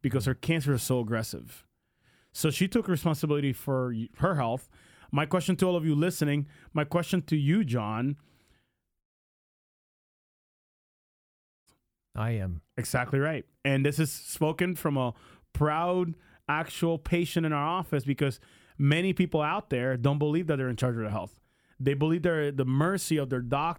Because her cancer is so aggressive. So she took responsibility for her health. My question to all of you listening, my question to you, John, health? I am. Exactly right. And this is spoken from a proud, actual patient in our office because many people out there don't believe that they're in charge of their health. They believe they're at the mercy of their